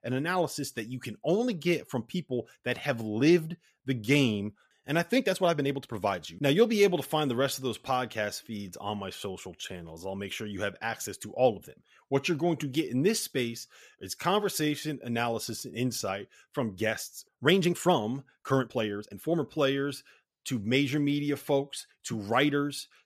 and analysis that you can only get from people that have lived the game. And I think that's what I've been able to provide you. Now, you'll be able to find the rest of those podcast feeds on my social channels. I'll make sure you have access to all of them. What you're going to get in this space is conversation, analysis, and insight from guests, ranging from current players and former players to major media folks, to writers,